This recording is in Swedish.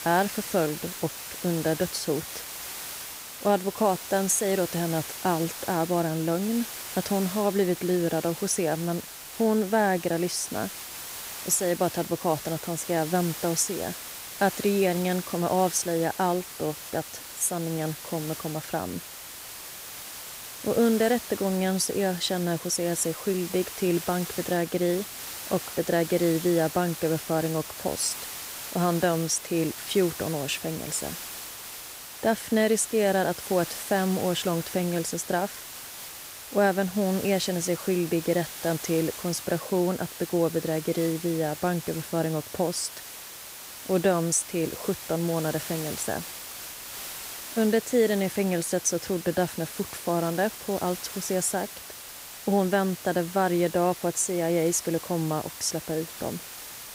är förföljd och under dödshot. Och Advokaten säger då till henne att allt är bara en lögn. Att hon har blivit lurad av José, men hon vägrar lyssna och säger bara till advokaten att han ska vänta och se. Att regeringen kommer avslöja allt och att sanningen kommer komma fram. Och under rättegången så erkänner José sig skyldig till bankbedrägeri och bedrägeri via banköverföring och post. Och Han döms till 14 års fängelse. Daphne riskerar att få ett fem års långt fängelsestraff. Och även hon erkänner sig skyldig i rätten till konspiration att begå bedrägeri via banköverföring och post och döms till 17 månader fängelse. Under tiden i fängelset så trodde Daphne fortfarande på allt José sagt och hon väntade varje dag på att CIA skulle komma och släppa ut dem.